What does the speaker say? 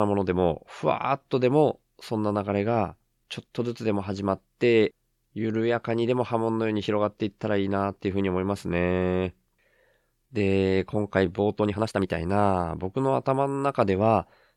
なものでも、ふわーっとでもそんな流れがちょっとずつでも始まって、緩やかにでも波紋のように広がっていったらいいなっていうふうに思いますね。で、今回冒頭に話したみたいな、僕の頭の中では